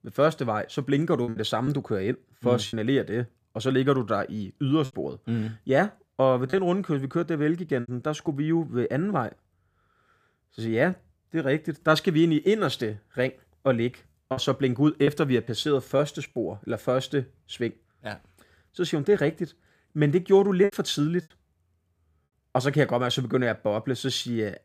med første vej, så blinker du med det samme, du kører ind, for mm. at signalere det. Og så ligger du der i ydersporet. Mm. Ja, og ved den runde vi kørte der Elgiganten, der skulle vi jo ved anden vej så siger jeg ja, det er rigtigt der skal vi ind i inderste ring og lig og så blink ud efter vi har passeret første spor eller første sving ja. så siger hun det er rigtigt men det gjorde du lidt for tidligt og så kan jeg godt være så begynder jeg at boble så siger